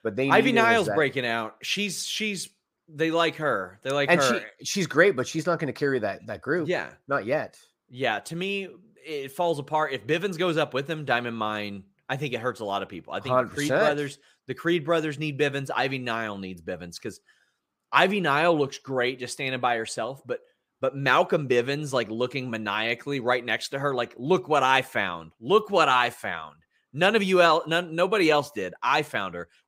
But they Ivy need Nile's him breaking out. She's she's they like her. They like and her. She, she's great, but she's not going to carry that that group. Yeah, not yet. Yeah, to me, it falls apart if Bivens goes up with him. Diamond Mine, I think it hurts a lot of people. I think 100%. The Creed Brothers, the Creed Brothers need Bivens. Ivy Nile needs Bivens because. Ivy Nile looks great just standing by herself, but but Malcolm Bivens like looking maniacally right next to her, like "Look what I found! Look what I found! None of you, el none- nobody else did. I found her,